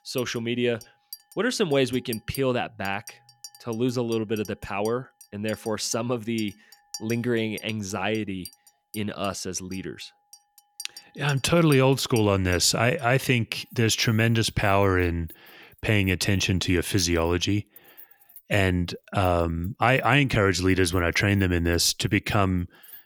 social media. What are some ways we can peel that back to lose a little bit of the power and therefore some of the lingering anxiety in us as leaders? Yeah, I'm totally old school on this. I, I think there's tremendous power in paying attention to your physiology. And um, I, I encourage leaders when I train them in this to become